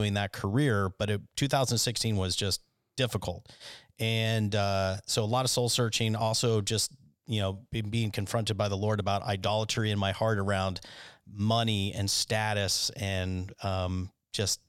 that career but it, 2016 was just difficult and uh so a lot of soul searching also just you know being confronted by the lord about idolatry in my heart around money and status and um just